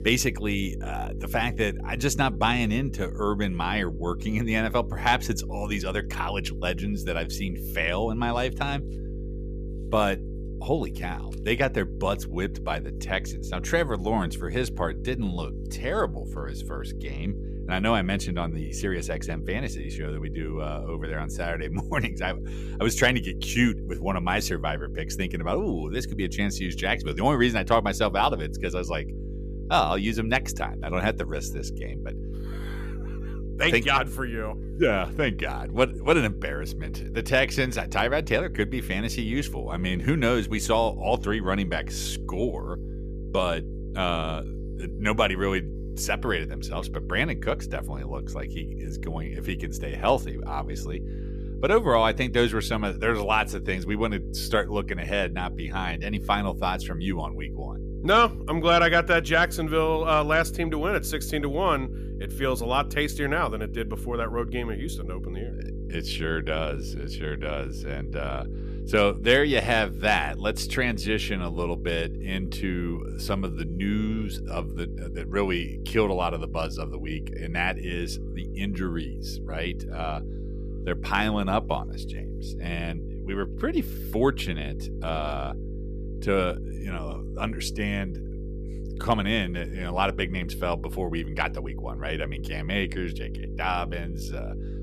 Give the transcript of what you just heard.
Basically, uh, the fact that I'm just not buying into Urban Meyer working in the NFL. Perhaps it's all these other college legends that I've seen fail in my lifetime. But holy cow, they got their butts whipped by the Texans. Now, Trevor Lawrence, for his part, didn't look terrible for his first game. And I know I mentioned on the SiriusXM XM fantasy show that we do uh, over there on Saturday mornings, I I was trying to get cute with one of my survivor picks, thinking about, oh, this could be a chance to use Jacksonville. The only reason I talked myself out of it is because I was like, oh, I'll use him next time. I don't have to risk this game, but thank think, God for you. Yeah, thank God. What, what an embarrassment. The Texans, Tyrod Taylor could be fantasy useful. I mean, who knows? We saw all three running backs score, but uh, nobody really separated themselves but Brandon Cooks definitely looks like he is going if he can stay healthy obviously. But overall I think those were some of there's lots of things we want to start looking ahead not behind. Any final thoughts from you on week 1? No, I'm glad I got that Jacksonville uh last team to win at 16 to 1. It feels a lot tastier now than it did before that road game in Houston to open the year. It sure does. It sure does and uh so there you have that. Let's transition a little bit into some of the news of the uh, that really killed a lot of the buzz of the week, and that is the injuries. Right, Uh they're piling up on us, James. And we were pretty fortunate uh to, you know, understand coming in. You know, a lot of big names fell before we even got the week one. Right, I mean Cam Akers, J.K. Dobbins, uh,